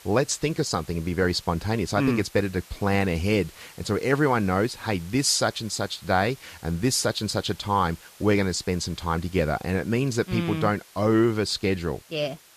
Let's think of something and be very spontaneous. I mm. think it's better to plan ahead. And so everyone knows, Hey, this such and such day and this such and such a time, we're going to spend some time together. And it means that people mm. don't over schedule. Yeah.